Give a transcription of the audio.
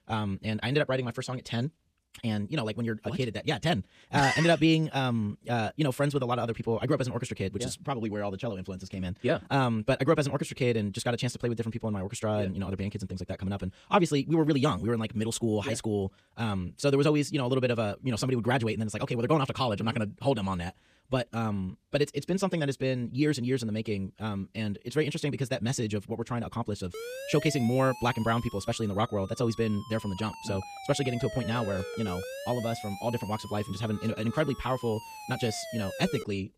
um and i ended up writing my first song at 10 and you know like when you're what? a kid at that yeah 10 uh, ended up being, um, uh, you know, friends with a lot of other people. I grew up as an orchestra kid, which yeah. is probably where all the cello influences came in. Yeah. Um, but I grew up as an orchestra kid and just got a chance to play with different people in my orchestra yeah. and you know other band kids and things like that coming up. And obviously, we were really young. We were in like middle school, high yeah. school. Um, so there was always, you know, a little bit of a you know somebody would graduate and then it's like, okay, well they're going off to college. Mm-hmm. I'm not going to hold them on that, but. Um, but it's it's been something that has been years and years in the making, um, and it's very interesting because that message of what we're trying to accomplish of showcasing more black and brown people, especially in the rock world, that's always been there from the jump. So especially getting to a point now where you know all of us from all different walks of life and just having an, an incredibly powerful, not just you know ethically